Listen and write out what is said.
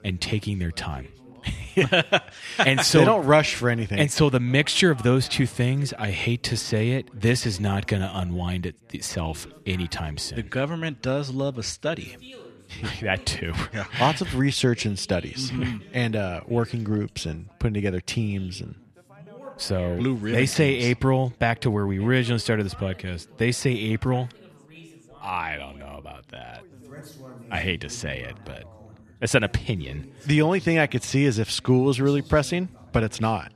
and taking their time. and so they don't rush for anything and so the mixture of those two things i hate to say it this is not going to unwind itself anytime soon the government does love a study that too yeah. lots of research and studies mm-hmm. and uh working groups and putting together teams and so Blue they teams. say april back to where we originally started this podcast they say april i don't know about that i hate to say it but it's an opinion. The only thing I could see is if school is really pressing, but it's not.